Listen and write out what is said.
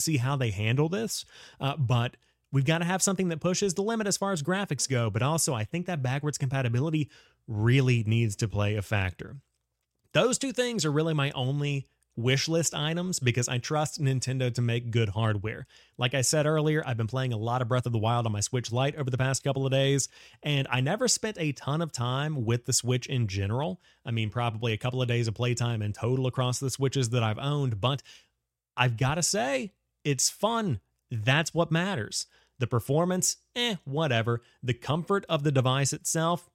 see how they handle this, uh, but we've got to have something that pushes the limit as far as graphics go. But also, I think that backwards compatibility really needs to play a factor. Those two things are really my only. Wishlist items because I trust Nintendo to make good hardware. Like I said earlier, I've been playing a lot of Breath of the Wild on my Switch Lite over the past couple of days, and I never spent a ton of time with the Switch in general. I mean, probably a couple of days of playtime in total across the Switches that I've owned, but I've got to say, it's fun. That's what matters. The performance, eh, whatever. The comfort of the device itself,